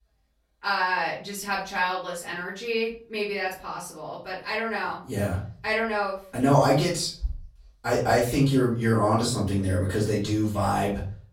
uh, just have childless energy. Maybe that's possible, but I don't know. Yeah, I don't know. If- I know. I get. I I think you're you're onto something there because they do vibe